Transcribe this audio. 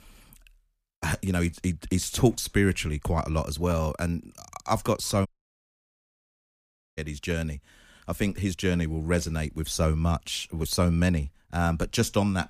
you know he, he, he's talked spiritually quite a lot as well and i've got so shared his journey i think his journey will resonate with so much with so many um but just on that